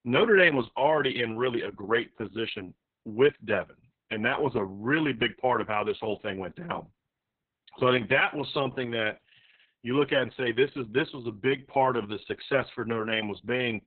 Notre Dame was already in really a great position with Devin, and that was a really big part of how this whole thing went down. So I think that was something that you look at and say this is this was a big part of the success for Notre Dame was being